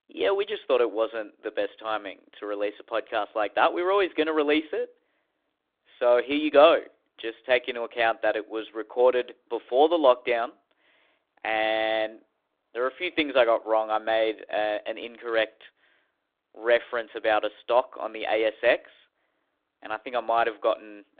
yeah, we just thought it wasn't the best timing to release a podcast like that. We were always going to release it, so here you go. Just take into account that it was recorded before the lockdown, and. There are a few things I got wrong. I made uh, an incorrect reference about a stock on the ASX, and I think I might have gotten